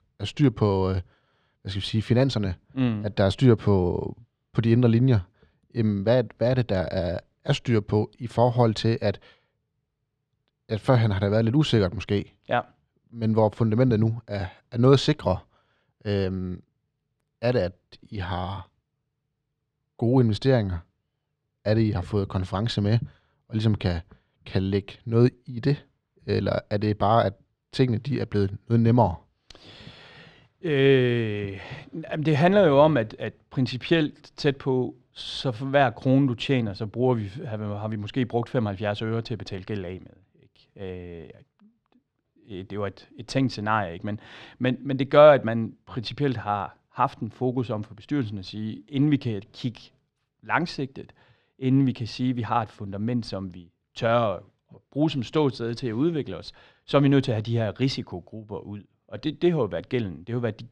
er styr på, hvad skal vi sige, finanserne, mm. at der er styr på, på de indre linjer. Jamen, hvad, hvad er det, der er, er styr på, i forhold til, at, at førhen har det været lidt usikkert måske, ja. men hvor fundamentet nu er, er noget sikrere, er øh, det, at, at I har gode investeringer er det, I har fået konference med, og ligesom kan, kan lægge noget i det? Eller er det bare, at tingene de er blevet noget nemmere? Øh, det handler jo om, at, at principielt tæt på, så for hver krone, du tjener, så bruger vi, har vi måske brugt 75 øre til at betale gæld af med. Ikke? Øh, det var et, et tænkt scenarie, ikke? Men, men, men det gør, at man principielt har haft en fokus om for bestyrelsen at sige, inden vi kan kigge langsigtet, inden vi kan sige, at vi har et fundament, som vi tør at bruge som ståsted til at udvikle os, så er vi nødt til at have de her risikogrupper ud. Og det, det har jo været gælden, det har jo været de